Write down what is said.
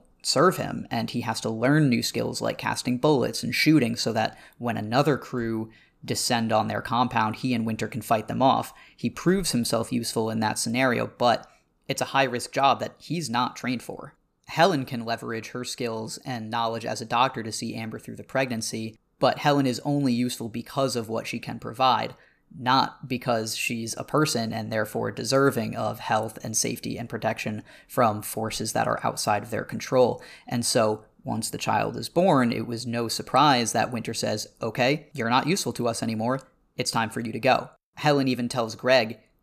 serve him, and he has to learn new skills like casting bullets and shooting so that when another crew descend on their compound, he and Winter can fight them off. He proves himself useful in that scenario, but it's a high risk job that he's not trained for. Helen can leverage her skills and knowledge as a doctor to see Amber through the pregnancy, but Helen is only useful because of what she can provide. Not because she's a person and therefore deserving of health and safety and protection from forces that are outside of their control. And so once the child is born, it was no surprise that Winter says, Okay, you're not useful to us anymore. It's time for you to go. Helen even tells Greg